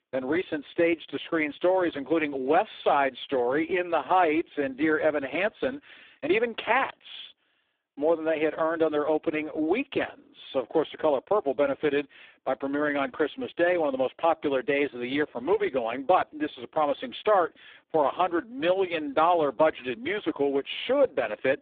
than recent stage-to-screen stories, including West Side Story, In the Heights, and Dear Evan Hansen, and even Cats more than they had earned on their opening weekends. Of course, The Color Purple benefited by premiering on Christmas Day, one of the most popular days of the year for movie going, but this is a promising start for a 100 million dollar budgeted musical which should benefit